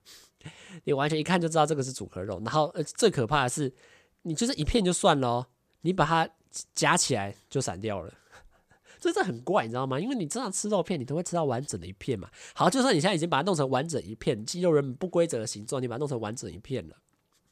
，你完全一看就知道这个是组合肉。然后呃最可怕的是，你就是一片就算了哦你把它夹起来就散掉了。所真的很怪，你知道吗？因为你正常吃肉片，你都会吃到完整的一片嘛。好，就算你现在已经把它弄成完整一片，鸡肉人不规则的形状，你把它弄成完整一片